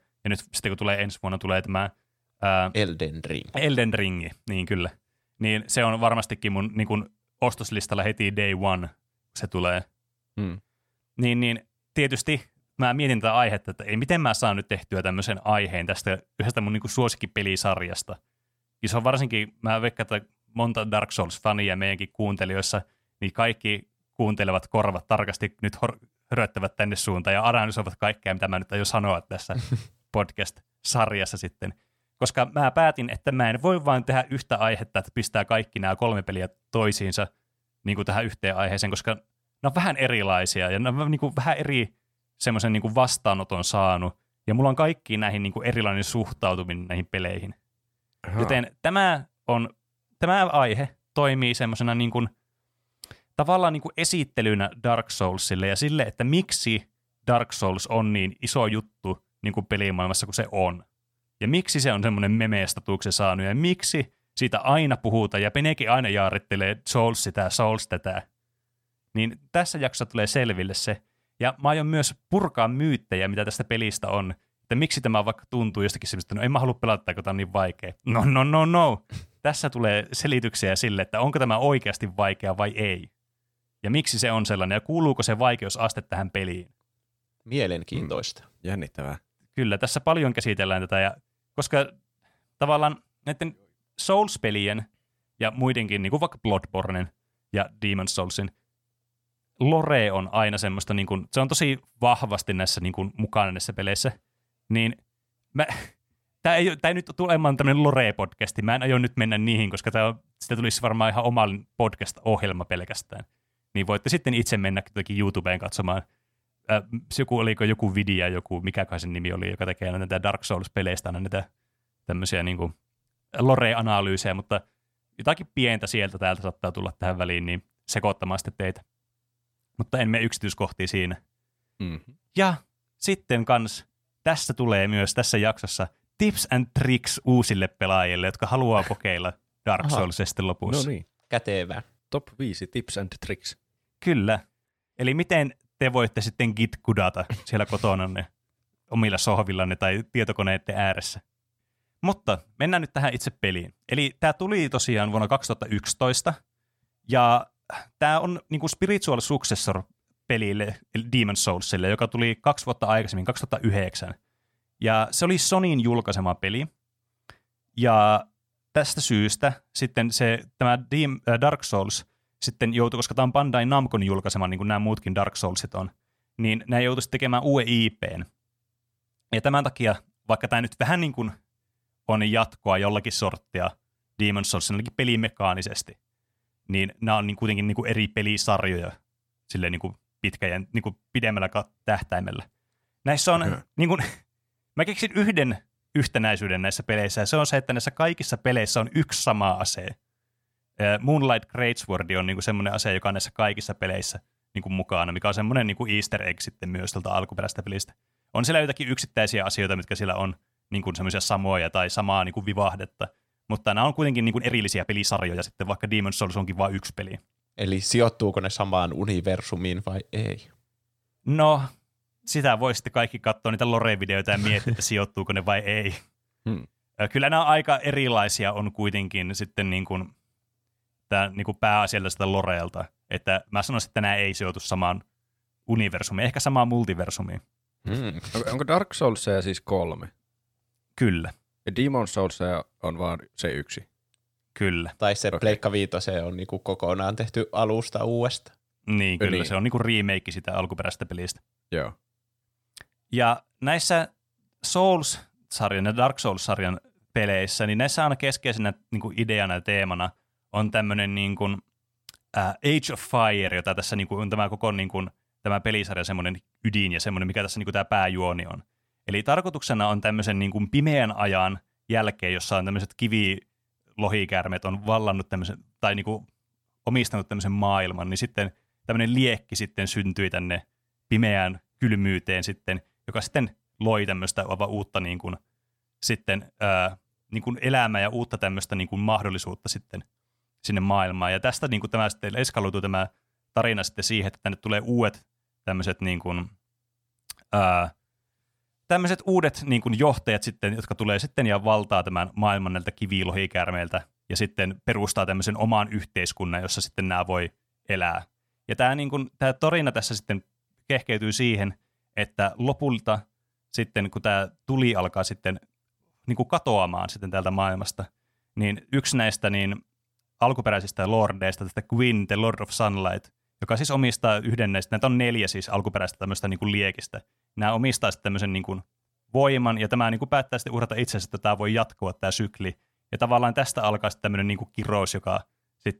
ja nyt sitten kun tulee ensi vuonna tulee tämä... Öö, Elden, Elden Ring. Elden Ringi, niin kyllä. Niin se on varmastikin mun niin ostoslistalla heti day one se tulee. Hmm. Niin, niin tietysti mä mietin tätä aihetta, että miten mä saan nyt tehtyä tämmöisen aiheen tästä yhdestä mun niin suosikkipelisarjasta. Se on varsinkin, mä veikkaan, Monta Dark Souls-fania meidänkin kuuntelijoissa, niin kaikki kuuntelevat korvat tarkasti, nyt höröttävät hor- tänne suuntaan ja ovat kaikkea, mitä mä nyt aion sanoa tässä podcast-sarjassa sitten. Koska mä päätin, että mä en voi vain tehdä yhtä aihetta, että pistää kaikki nämä kolme peliä toisiinsa niin kuin tähän yhteen aiheeseen, koska ne on vähän erilaisia ja ne on niin kuin vähän eri niinku vastaanoton saanut. Ja mulla on kaikki näihin niin kuin erilainen suhtautuminen näihin peleihin. Joten tämä on tämä aihe toimii semmoisena niin kuin, tavallaan niin esittelyynä Dark Soulsille ja sille, että miksi Dark Souls on niin iso juttu niin kuin pelimaailmassa kuin se on. Ja miksi se on semmoinen memeestatuukse saanut ja miksi siitä aina puhutaan ja peneekin aina jaarittelee Souls sitä Souls tätä. Niin tässä jaksossa tulee selville se. Ja mä aion myös purkaa myyttejä, mitä tästä pelistä on. Että miksi tämä vaikka tuntuu jostakin semmoisesta, että no en mä halua pelata, kun tämä on niin vaikea. No no no no. Tässä tulee selityksiä sille, että onko tämä oikeasti vaikea vai ei. Ja miksi se on sellainen, ja kuuluuko se vaikeusaste tähän peliin. Mielenkiintoista. Mm. Jännittävää. Kyllä, tässä paljon käsitellään tätä. Ja, koska tavallaan näiden Souls-pelien ja muidenkin, niin kuin vaikka Bloodborne ja Demon Soulsin, lore on aina semmoista, niin kuin, se on tosi vahvasti näissä niin mukana näissä peleissä. Niin mä... Tämä ei, ei, nyt ole tulemaan tämmöinen Lore-podcasti. Mä en aio nyt mennä niihin, koska tää on, sitä tulisi varmaan ihan oma podcast-ohjelma pelkästään. Niin voitte sitten itse mennä jotenkin YouTubeen katsomaan. Äh, se joku, oliko joku video, joku, mikä kai sen nimi oli, joka tekee näitä Dark Souls-peleistä, näitä tämmöisiä niin Lore-analyysejä, mutta jotakin pientä sieltä täältä saattaa tulla tähän väliin, niin sekoittamaan teitä. Mutta en mene yksityiskohtiin siinä. Mm-hmm. Ja sitten kans tässä tulee myös tässä jaksossa, tips and tricks uusille pelaajille, jotka haluaa kokeilla Dark Souls lopussa. No niin, kätevä. Top 5 tips and tricks. Kyllä. Eli miten te voitte sitten gitkudata siellä kotona omilla sohvillanne tai tietokoneiden ääressä. Mutta mennään nyt tähän itse peliin. Eli tämä tuli tosiaan vuonna 2011, ja tämä on niin Spiritual Successor-pelille, Demon Soulsille, joka tuli kaksi vuotta aikaisemmin, 2009. Ja se oli Sonin julkaisema peli. Ja tästä syystä sitten se tämä Dark Souls, sitten joutui, koska tämä on pandain namkon julkaisema, niin kuin nämä muutkin Dark Soulsit on, niin nämä joutuisi tekemään uue IP. Ja tämän takia, vaikka tämä nyt vähän niin kuin on jatkoa jollakin sorttia Demon Souls, peliin pelimekaanisesti. Niin nämä on niin kuitenkin niin kuin eri pelisarjoja niin pitkä ja niin pidemmällä tähtäimellä. Näissä on. Okay. Niin kuin, Mä keksin yhden yhtenäisyyden näissä peleissä, ja se on se, että näissä kaikissa peleissä on yksi sama ase. Moonlight Greatsword on niinku semmoinen ase, joka on näissä kaikissa peleissä niinku mukana, mikä on semmoinen niinku easter egg sitten myös tuolta alkuperäistä pelistä. On siellä jotakin yksittäisiä asioita, mitkä siellä on niinku semmoisia samoja tai samaa niinku vivahdetta, mutta nämä on kuitenkin niinku erillisiä pelisarjoja, sitten, vaikka Demon's Souls onkin vain yksi peli. Eli sijoittuuko ne samaan universumiin vai ei? No, sitä voi sitten kaikki katsoa niitä Lore-videoita ja miettiä, että sijoittuuko ne vai ei. Hmm. Kyllä nämä on aika erilaisia on kuitenkin sitten niin kuin, niin kuin sitä Loreelta. Että mä sanoisin, että nämä ei sijoitu samaan universumiin, ehkä samaan multiversumiin. Hmm. Onko Dark Souls ja siis kolme? kyllä. Ja Demon Souls on vaan se yksi? Kyllä. kyllä. Tai se Pleikka 5 se on niin kuin kokonaan tehty alusta uudesta? Niin, kyllä. Niin. Se on niin kuin remake sitä alkuperäistä pelistä. Joo. Yeah. Ja näissä Souls ja Dark Souls sarjan peleissä niin näissä on keskeisenä niinku ideana ja teemana on tämmöinen niin kuin, uh, Age of Fire, jota tässä niinku on tämä koko, niin kuin tämä pelisarja semmoinen ydin ja semmoinen mikä tässä niinku tämä pääjuoni on. Eli tarkoituksena on tämmöisen niin kuin, pimeän ajan jälkeen, jossa on tämmöiset kivi on vallannut tämmöisen tai niinku omistanut tämmöisen maailman, niin sitten tämmöinen liekki sitten syntyi tänne pimeään kylmyyteen sitten, joka sitten loi tämmöistä aivan uutta niin kuin, sitten, ää, niin kuin elämää ja uutta tämmöistä niin kuin mahdollisuutta sitten sinne maailmaan. Ja tästä niin kuin tämä sitten eskaloituu tämä tarina sitten siihen, että tänne tulee uudet tämmöiset niin kuin, tämmöiset uudet niin kuin johtajat sitten, jotka tulee sitten ja valtaa tämän maailman näiltä kivilohikärmeiltä ja sitten perustaa tämmöisen oman yhteiskunnan, jossa sitten nämä voi elää. Ja tämä, niin kuin, tämä tarina tässä sitten kehkeytyy siihen, että lopulta sitten kun tämä tuli alkaa sitten niin kuin katoamaan sitten täältä maailmasta, niin yksi näistä niin alkuperäisistä lordeista, tästä Queen The Lord of Sunlight, joka siis omistaa yhden näistä, näitä on neljä siis alkuperäistä tämmöistä niin kuin liekistä. Nämä omistaa sitten tämmöisen niin kuin voiman ja tämä niin kuin päättää sitten uhrata itsensä, että tämä voi jatkua tämä sykli. Ja tavallaan tästä alkaa sitten tämmöinen niin kirous, joka